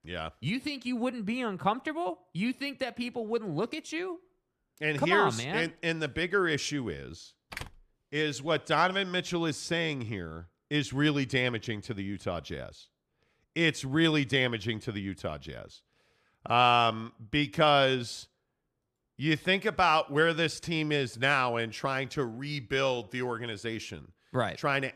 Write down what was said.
yeah, you think you wouldn't be uncomfortable? You think that people wouldn't look at you? And Come here's on, man. And, and the bigger issue is, is what Donovan Mitchell is saying here is really damaging to the Utah Jazz. It's really damaging to the Utah Jazz um, because you think about where this team is now and trying to rebuild the organization, right? Trying to